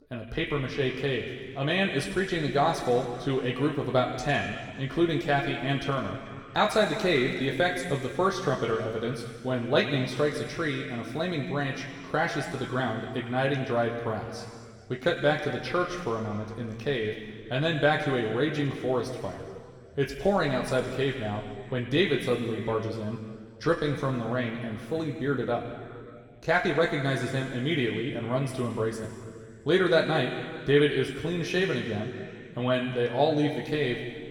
in a papier-mâché cave. A man is preaching the gospel to a group of about ten, including Kathy and Turner. Outside the cave, the effects of the first trumpet are evidenced when lightning strikes a tree and a flaming branch crashes to the ground, igniting dried grass. We cut back to the church for a moment in the cave, and then back to a raging forest fire. It's pouring outside the cave now when David suddenly barges in, dripping from the rain and fully bearded up. Kathy recognizes him immediately and runs to embrace him. Later that night, David is clean shaven again, and when they all leave the cave,